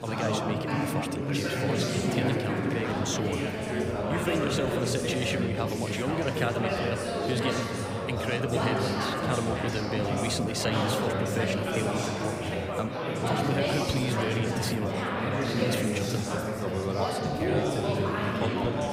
are the guys who make it into the first team. James Forrest, Kieran Tierney, Callum McGregor, and so on you find yourself in a situation where you have a much younger academy player who's getting incredible headlines. Karimoko Dembele recently signed his first professional deal with the club. Um, firstly, how, how pleased were you to see him commit his future to the club? No, we were absolutely delighted and the, the club put a, you